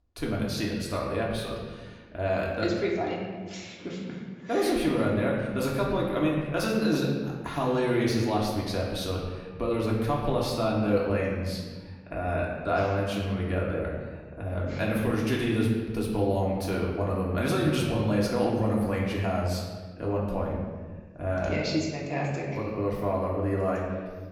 two-minute scene at the start of the episode. Uh, that, it was pretty funny. I guess if she were in there. There's a couple of... I mean, this isn't as hilarious as last week's episode, but there's a couple of standout lanes uh, that I'll mention when we get there. Um, and, of course, Judy does does belong to one of them. And it's not even just one lane. It's got a little run of lanes she has at one point. Uh, yeah, she's fantastic. With, with her father, with Eli.